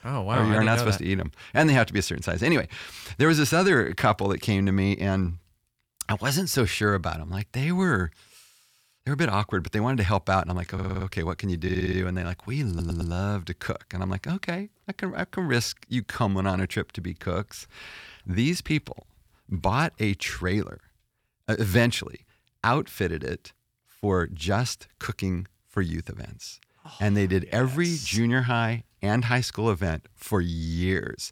oh wow or you're not supposed that. to eat them and they have to be a certain size anyway there was this other couple that came to me and i wasn't so sure about them like they were they were a bit awkward but they wanted to help out and i'm like okay what can you do and they're like we love to cook and i'm like okay i can, I can risk you coming on a trip to be cooks these people bought a trailer eventually outfitted it for just cooking for youth events oh, and they did yes. every junior high and high school event for years